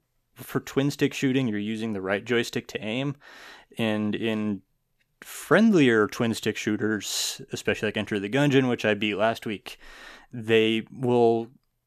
for twin stick shooting, you're using the right joystick to aim. And in friendlier twin stick shooters, especially like Enter the Gungeon, which I beat last week, they will